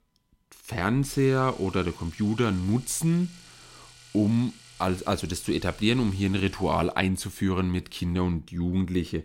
Fernseher oder der Computer nutzen, um also, das zu etablieren, um hier ein Ritual einzuführen mit Kinder und Jugendlichen.